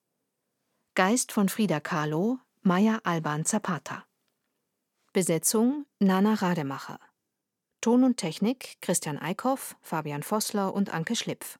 Geist von Frieda Kahlo Maya Alban Zapata Besetzung Nana Rademacher Ton und Technik Christian Eikoff, Fabian Fossler und Anke Schlipf